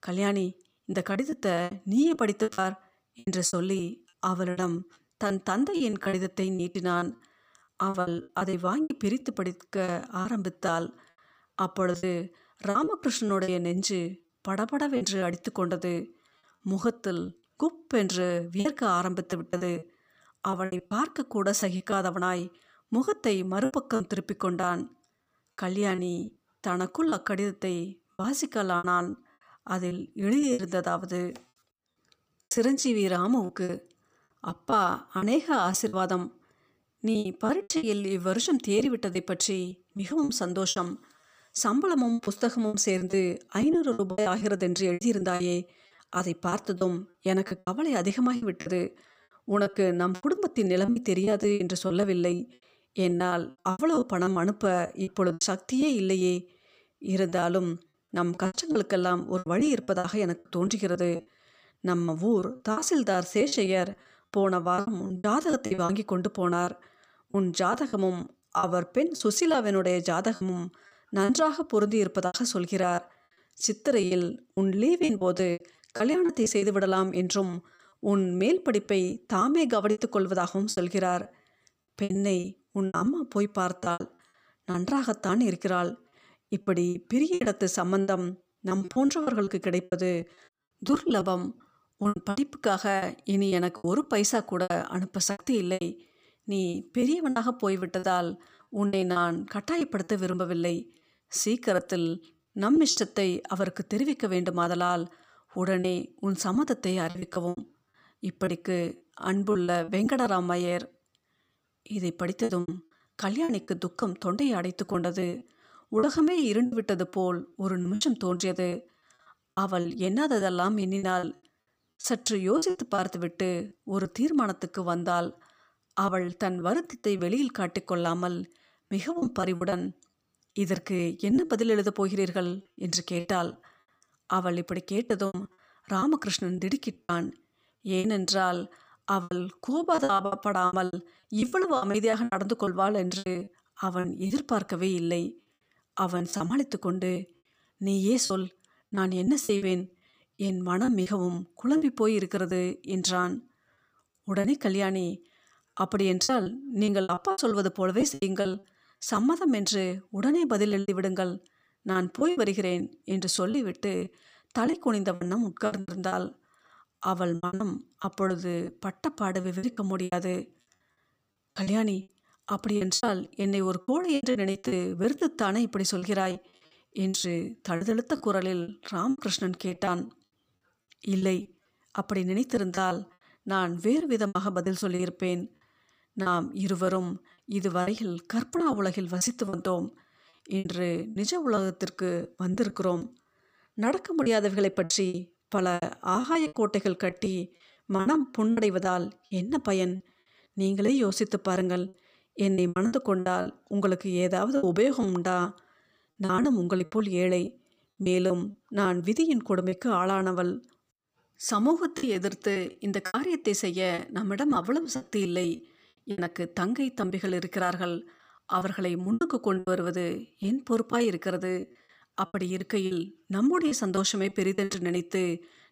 கல்யாணி இந்த கடிதத்தை நீயே படித்துப்பார் என்று சொல்லி அவளிடம் தன் தந்தையின் கடிதத்தை நீட்டினான் அவள் அதை வாங்கி பிரித்து படிக்க ஆரம்பித்தாள் அப்பொழுது ராமகிருஷ்ணனுடைய நெஞ்சு படபடவென்று அடித்துக்கொண்டது முகத்தில் குப் என்று வியர்க்க ஆரம்பித்து விட்டது அவளை பார்க்கக்கூட சகிக்காதவனாய் முகத்தை மறுபக்கம் திருப்பிக் கொண்டான் கல்யாணி தனக்குள் அக்கடிதத்தை வாசிக்கலானான் அதில் எழுதியிருந்ததாவது சிரஞ்சீவி ராமுவுக்கு அப்பா அநேக ஆசிர்வாதம் நீ பரீட்சையில் இவ்வருஷம் தேறிவிட்டதை பற்றி மிகவும் சந்தோஷம் சம்பளமும் புஸ்தகமும் சேர்ந்து ஐநூறு ரூபாய் ஆகிறது என்று எழுதியிருந்தாயே அதை பார்த்ததும் எனக்கு கவலை அதிகமாகிவிட்டது உனக்கு நம் குடும்பத்தின் நிலைமை தெரியாது என்று சொல்லவில்லை என்னால் அவ்வளவு பணம் அனுப்ப இப்பொழுது சக்தியே இல்லையே இருந்தாலும் நம் கஷ்டங்களுக்கெல்லாம் ஒரு வழி இருப்பதாக எனக்கு தோன்றுகிறது நம்ம ஊர் தாசில்தார் சேஷையர் போன வாரம் உன் ஜாதகத்தை வாங்கி கொண்டு போனார் உன் ஜாதகமும் அவர் பெண் சுசிலாவினுடைய ஜாதகமும் நன்றாக பொருந்தி இருப்பதாக சொல்கிறார் சித்திரையில் உன் லீவின் போது கல்யாணத்தை செய்துவிடலாம் என்றும் உன் மேல் படிப்பை தாமே கவனித்துக் கொள்வதாகவும் சொல்கிறார் பெண்ணை உன் அம்மா போய் பார்த்தால் நன்றாகத்தான் இருக்கிறாள் இப்படி பெரிய இடத்து சம்பந்தம் நம் போன்றவர்களுக்கு கிடைப்பது துர்லபம் உன் படிப்புக்காக இனி எனக்கு ஒரு பைசா கூட அனுப்ப சக்தி இல்லை நீ பெரியவனாக போய்விட்டதால் உன்னை நான் கட்டாயப்படுத்த விரும்பவில்லை சீக்கிரத்தில் நம் இஷ்டத்தை அவருக்கு தெரிவிக்க வேண்டுமாதலால் உடனே உன் சம்மதத்தை அறிவிக்கவும் இப்படிக்கு அன்புள்ள வெங்கடராமையர் இதை படித்ததும் கல்யாணிக்கு துக்கம் தொண்டையை அடைத்து கொண்டது உலகமே இருண்டுவிட்டது போல் ஒரு நிமிஷம் தோன்றியது அவள் என்னாததெல்லாம் எண்ணினால் சற்று யோசித்துப் பார்த்துவிட்டு ஒரு தீர்மானத்துக்கு வந்தால் அவள் தன் வருத்தத்தை வெளியில் காட்டிக்கொள்ளாமல் மிகவும் பரிவுடன் இதற்கு என்ன பதில் எழுத போகிறீர்கள் என்று கேட்டாள் அவள் இப்படி கேட்டதும் ராமகிருஷ்ணன் திடுக்கிட்டான் ஏனென்றால் அவள் கோபது ஆபப்படாமல் இவ்வளவு அமைதியாக நடந்து கொள்வாள் என்று அவன் எதிர்பார்க்கவே இல்லை அவன் சமாளித்துக்கொண்டு நீயே சொல் நான் என்ன செய்வேன் என் மனம் மிகவும் குழம்பி போய் இருக்கிறது என்றான் உடனே கல்யாணி அப்படியென்றால் நீங்கள் அப்பா சொல்வது போலவே செய்யுங்கள் சம்மதம் என்று உடனே பதில் எழுதிவிடுங்கள் நான் போய் வருகிறேன் என்று சொல்லிவிட்டு தலை குனிந்த வண்ணம் உட்கார்ந்திருந்தாள் அவள் மனம் அப்பொழுது பட்டப்பாடு விவரிக்க முடியாது கல்யாணி அப்படியென்றால் என்னை ஒரு கோழை என்று நினைத்து வெறுத்துத்தானே இப்படி சொல்கிறாய் என்று தழுதழுத்த குரலில் ராமகிருஷ்ணன் கேட்டான் இல்லை அப்படி நினைத்திருந்தால் நான் வேறு விதமாக பதில் சொல்லியிருப்பேன் நாம் இருவரும் இதுவரையில் கற்பனா உலகில் வசித்து வந்தோம் இன்று நிஜ உலகத்திற்கு வந்திருக்கிறோம் நடக்க முடியாதவர்களை பற்றி பல ஆகாய கோட்டைகள் கட்டி மனம் புன்னடைவதால் என்ன பயன் நீங்களே யோசித்து பாருங்கள் என்னை மணந்து கொண்டால் உங்களுக்கு ஏதாவது உபயோகம் உண்டா நானும் உங்களைப் போல் ஏழை மேலும் நான் விதியின் கொடுமைக்கு ஆளானவள் சமூகத்தை எதிர்த்து இந்த காரியத்தை செய்ய நம்மிடம் அவ்வளவு சக்தி இல்லை எனக்கு தங்கை தம்பிகள் இருக்கிறார்கள் அவர்களை முன்னுக்கு கொண்டு வருவது என் பொறுப்பாய் இருக்கிறது அப்படி இருக்கையில் நம்முடைய சந்தோஷமே பெரிதென்று நினைத்து